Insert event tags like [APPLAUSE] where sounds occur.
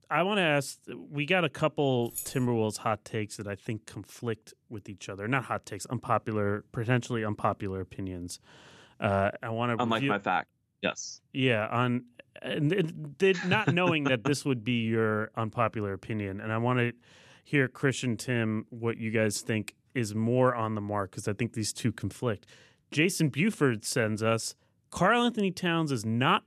I want to ask we got a couple Timberwolves hot takes that I think conflict with each other. Not hot takes, unpopular, potentially unpopular opinions. Uh, I want to unlike view, my fact. Yes. Yeah. On and did, did, not knowing [LAUGHS] that this would be your unpopular opinion. And I want to. Here, Christian, Tim, what you guys think is more on the mark? Because I think these two conflict. Jason Buford sends us: Carl Anthony Towns is not